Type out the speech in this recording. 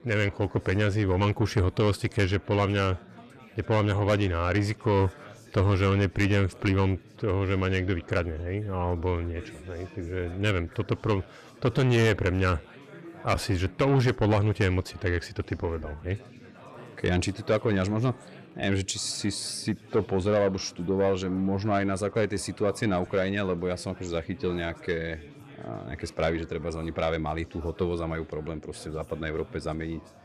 neviem koľko peňazí vo mankúši hotovosti, keďže podľa mňa kde podľa mňa na riziko toho, že on v vplyvom toho, že ma niekto vykradne, hej, alebo niečo, hej, takže neviem, toto, pro, toto, nie je pre mňa asi, že to už je podľahnutie emócií, tak jak si to ty povedal, hej. OK, Jan, či ty to ako vňaš? možno, neviem, že či si, si to pozeral alebo študoval, že možno aj na základe tej situácie na Ukrajine, lebo ja som akože zachytil nejaké, nejaké správy, že treba z oni práve mali tú hotovosť a majú problém proste v západnej Európe zameniť